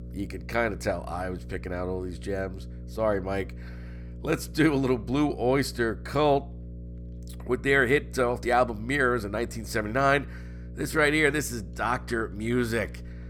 You can kind of tell I was picking out all these gems. Sorry, Mike. Let's do a little Blue Oyster Cult with their hit off uh, the album Mirrors in 1979. This right here, this is Dr. Music.